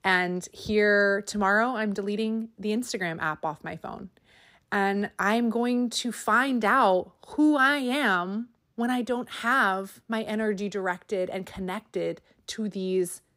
And here tomorrow, I'm deleting the Instagram app off my phone. And I'm going to find out who I am when i don't have my energy directed and connected to these